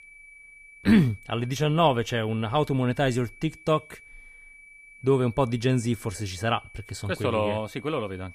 Alle 19 c'è un How to Monetize Your TikTok. Dove un po' di Gen Z forse ci sarà perché sono Questo lo, che... Sì, quello lo vedo